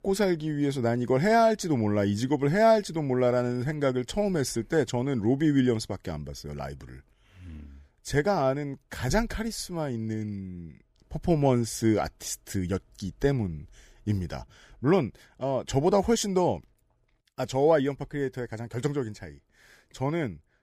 살기 위해서 난 이걸 해야 할지도 몰라 이 직업을 해야 할지도 몰라라는 생각을 처음 했을 때 저는 로비 윌리엄스밖에 안 봤어요 라이브를 음. 제가 아는 가장 카리스마 있는 퍼포먼스 아티스트였기 때문입니다 물론 어, 저보다 훨씬 더 아, 저와 이연파 크리에이터의 가장 결정적인 차이 저는